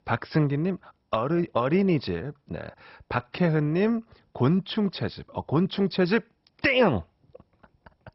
박승기님 어리, 어린이집, 네. 박혜흔님 곤충채집어곤충채집 어, 곤충 땡. 어,